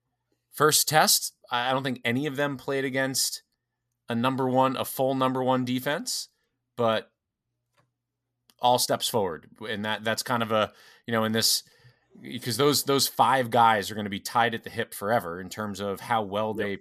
first test. I don't think any of them played against a number one, a full number one defense, but all steps forward, and that—that's kind of a, you know, in this because those those five guys are going to be tied at the hip forever in terms of how well they yep.